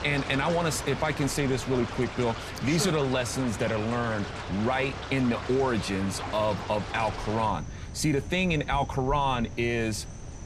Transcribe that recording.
and and I want to if I can say this really quick bill these sure. are the lessons that are learned right in the origins of of Al Quran see the thing in Al Quran is